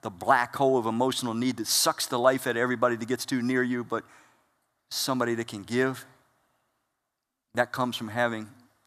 the black hole of emotional need that sucks the life out of everybody that gets too near you, but somebody that can give. That comes from having